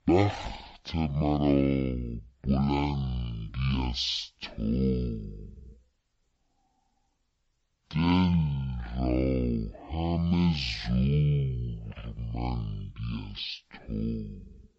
بخت مرا بلندی از تو دل را همه زور مندی از تو